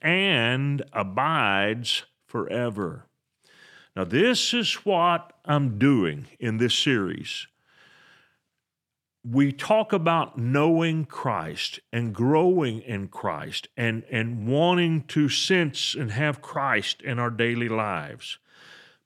and abides forever. Now, this is what I'm doing in this series. We talk about knowing Christ and growing in Christ and, and wanting to sense and have Christ in our daily lives.